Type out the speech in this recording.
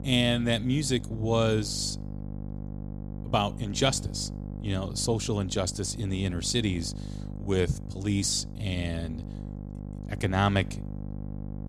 and that music was about injustice, you know, social injustice in the inner cities with police and Economic